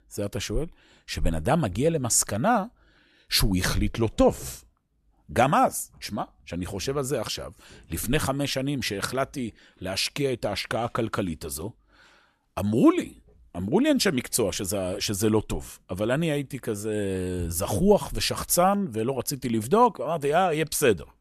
זה אתה שואל, שבן אדם מגיע למסקנה שהוא החליט לא טוב. גם אז, שמע, שאני חושב על זה עכשיו, לפני חמש שנים שהחלטתי להשקיע את ההשקעה הכלכלית הזו, אמרו לי, אמרו לי אנשי מקצוע שזה, שזה לא טוב, אבל אני הייתי כזה זחוח ושחצן ולא רציתי לבדוק, אמרתי, אה, יהיה בסדר.